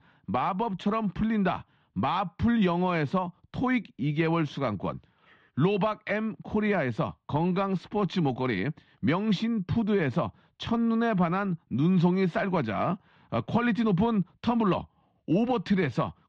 마법처럼 풀린다 마풀 영어에서 토익 2개월 수강권 로박엠 코리아에서 건강 스포츠 목걸이 명신푸드에서 첫눈에 반한 눈송이 쌀과자 퀄리티 높은 텀블러 오버틀에서